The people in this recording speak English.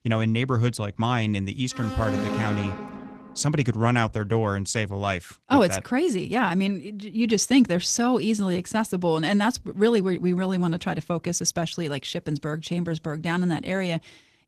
you know in neighborhoods like mine in the eastern part of the county somebody could run out their door and save a life oh it's that. crazy yeah i mean you just think they're so easily accessible and, and that's really where we really want to try to focus especially like shippensburg chambersburg down in that area